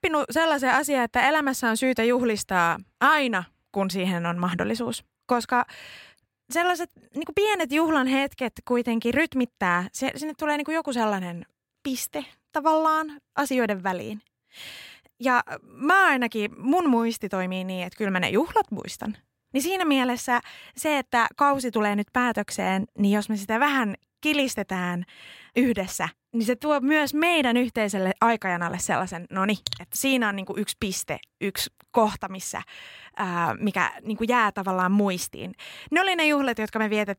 sellaisen asian, että elämässä on syytä juhlistaa aina, kun siihen on mahdollisuus, koska sellaiset niin pienet juhlan hetket kuitenkin rytmittää. Sinne tulee niin joku sellainen piste tavallaan asioiden väliin. Ja mä ainakin, mun muisti toimii niin, että kyllä mä ne juhlat muistan. Niin siinä mielessä se, että kausi tulee nyt päätökseen, niin jos me sitä vähän kilistetään yhdessä, niin se tuo myös meidän yhteiselle aikajanalle sellaisen, noni, että siinä on niin yksi piste, yksi kohta, missä ää, mikä niin jää tavallaan muistiin. Ne oli ne juhlat, jotka me